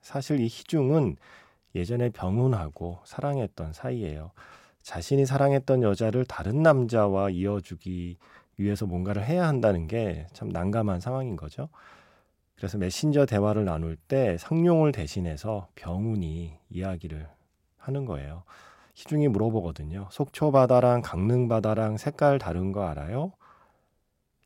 사실 이 희중은 예전에 병훈하고 사랑했던 사이예요. 자신이 사랑했던 여자를 다른 남자와 이어주기 위해서 뭔가를 해야 한다는 게참 난감한 상황인 거죠. 그래서 메신저 대화를 나눌 때 상룡을 대신해서 병훈이 이야기를 하는 거예요. 희중이 물어보거든요. 속초바다랑 강릉바다랑 색깔 다른 거 알아요?